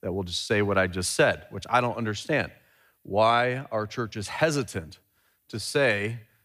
will just say what I just said, which I don't understand. Why our church is hesitant to say